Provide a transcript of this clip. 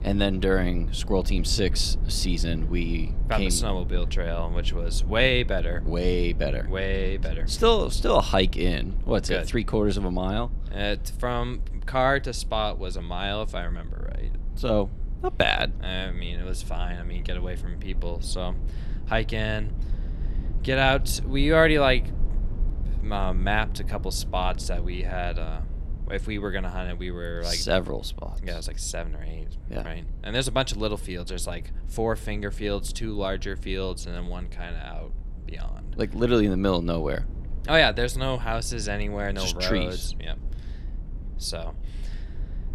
and then during Squirrel Team Six season we found the snowmobile trail, which was way better, way better, way better. Still, still a hike in. What's it? Three quarters of a mile. It from car to spot was a mile, if I remember right. So not bad. I mean, it was fine. I mean, get away from people. So, hike in. Get out! We already like uh, mapped a couple spots that we had. Uh, if we were gonna hunt it, we were like several been, spots. Yeah, it was like seven or eight. Yeah, right. And there's a bunch of little fields. There's like four finger fields, two larger fields, and then one kind of out beyond. Like literally in the middle of nowhere. Oh yeah, there's no houses anywhere, no Just roads. Trees. Yep. So